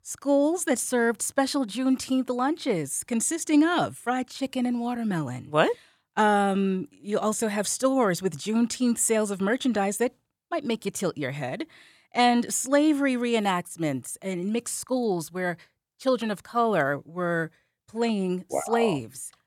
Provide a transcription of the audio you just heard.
Schools that served special Juneteenth lunches consisting of fried chicken and watermelon. What? Um, You also have stores with Juneteenth sales of merchandise that might make you tilt your head. And slavery reenactments and mixed schools where children of color were playing slaves.